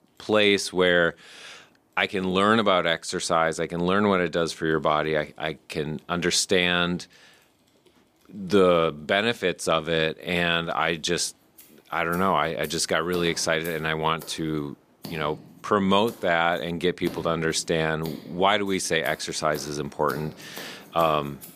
place where I can learn about exercise. I can learn what it does for your body. I, I can understand the benefits of it and I just I don't know. I, I just got really excited and I want to, you know, promote that and get people to understand why do we say exercise is important? Um,